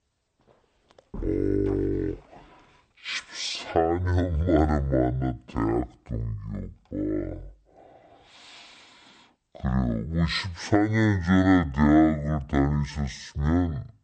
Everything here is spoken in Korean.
어~ (14년 만에) 만나 대학 동기 오빠 그래요. 뭐 14년 전에 대학을 다니셨으면